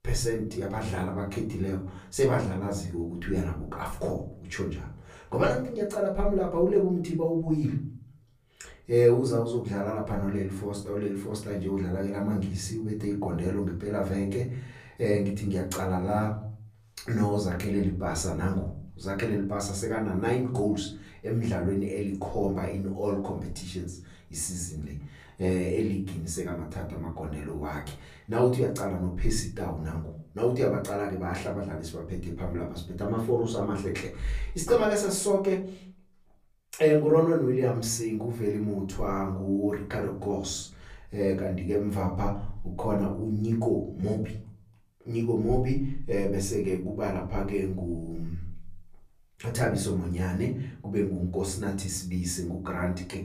percent yabadlala abakhethileko sebadlalaziko ukuthi uyanabo kafcon utsho njalo ngobana ngithi ngiyacala phambi lapha ulebe umthibaubuyile eh, um uza uzokudlala lapha nolel foster ulel foster nje udlalake amangisi ubethe igondelo ngempelaveke um ngithi ngiyacala la eh, nozakhelela basa uzakheleli pasa sekana-nine goals emdlalweni elikhomba in all competitions i-seazon le eligini eh, seka amathathu amagondelo wakhe nawuthi uyacala nopesytowu nango nawuthi uyabacala-ke bahla abadlalisi baphethe lapha siphethe ama-foros amahle le isichima ke sassoke um eh, nguronwan william sing uvely mothwa nguricardo gos um eh, kanti ke mvapha ukhona uniko mobi nikomobi um eh, beseke kuba lapha-ke a tabiso munyane kube ngunkosina thi sibisi ngugrant